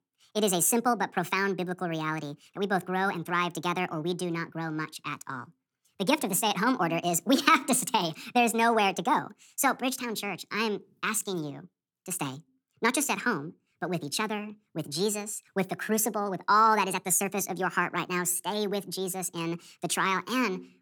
It is a simple but profound biblical reality that we both grow and thrive together or we do not grow much at all. The gift of the stay at home order is we have to stay. There's nowhere to go. So, Bridgetown Church, I'm asking you to stay, not just at home, but with each other, with Jesus. With the crucible, with all that is at the surface of your heart right now, stay with Jesus in the trial and